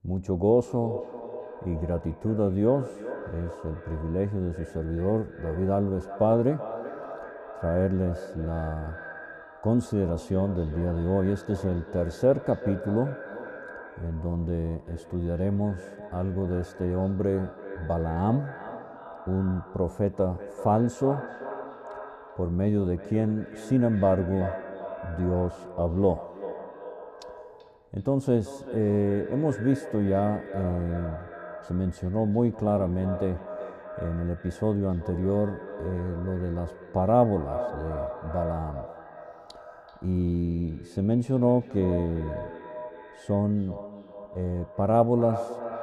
mucho gozo y gratitud a Dios es el privilegio de su servidor, David Alves Padre, traerles la consideración del día de hoy. Este es el tercer capítulo en donde estudiaremos algo de este hombre Balaam, un profeta falso por medio de quien, sin embargo, Dios habló. Entonces, eh, hemos visto ya, eh, se mencionó muy claramente en el episodio anterior eh, lo de las parábolas de Balaam, y se mencionó que son eh, parábolas